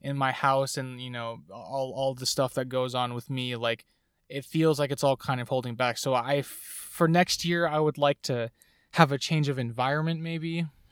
in my house and you know all, all the stuff that goes on with me like it feels like it's all kind of holding back so i for next year i would like to have a change of environment maybe